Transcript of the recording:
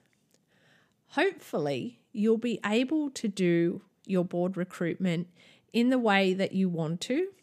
Hopefully, you'll be able to do your board recruitment in the way that you want to.